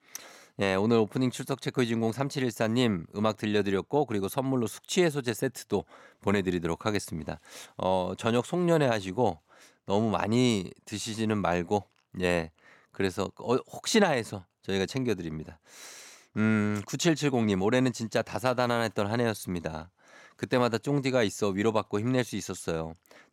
예, 오늘 오프닝 출석 체크 주중공 3714님 음악 들려 드렸고 그리고 선물로 숙취해소제 세트도 보내 드리도록 하겠습니다. 어, 저녁 송년회 하시고 너무 많이 드시지는 말고 예. 그래서 어, 혹시나 해서 저희가 챙겨 드립니다. 음, 9770님 올해는 진짜 다사다난했던 한 해였습니다. 그때마다 쫑디가 있어 위로받고 힘낼 수 있었어요.